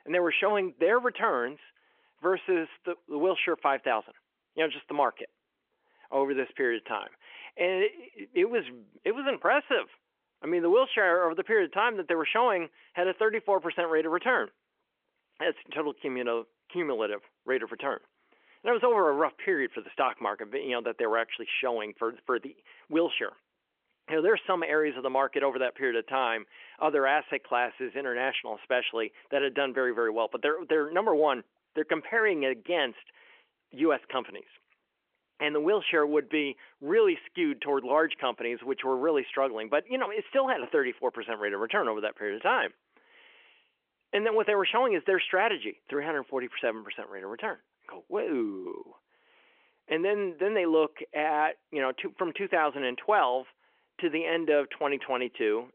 and they were showing their returns versus the, the Wilshire 5,000, you know, just the market over this period of time, and it, it was it was impressive. I mean, the Wilshire over the period of time that they were showing had a 34% rate of return, that's a total cumulative rate of return, and it was over a rough period for the stock market, you know, that they were actually showing for, for the Wilshire. You know, There's are some areas of the market over that period of time, other asset classes, international especially, that had done very, very well. But they're, they're number one, they're comparing it against US companies. And the wheel share would be really skewed toward large companies, which were really struggling. But you know, it still had a 34% rate of return over that period of time. And then what they were showing is their strategy, 347% rate of return. I go, whoa. And then then they look at, you know, to, from 2012. To the end of 2022,